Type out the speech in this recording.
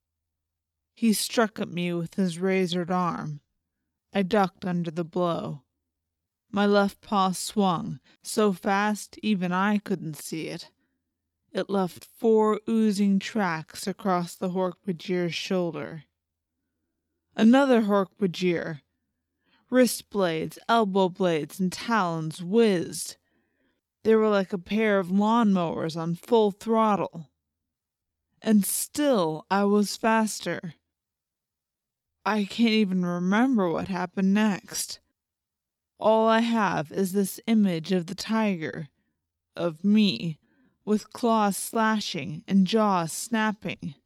He struck at me with his razored arm. I ducked under the blow. My left paw swung, so fast even I couldn't see it. It left four oozing tracks across the Hork-Bajir's shoulder. Another Hork-Bajir. Wrist blades, elbow blades, and talons whizzed. They were like a pair of lawnmowers on full throttle. And still I was faster. I can't even remember what happened next. All I have is this image of the tiger, of me, with claws slashing and jaws snapping.